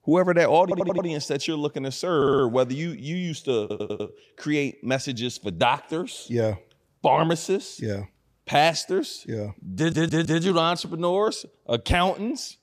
whoever that audience that you're looking to serve whether you you used to create messages for doctors yeah pharmacists yeah pastors yeah digital entrepreneurs accountants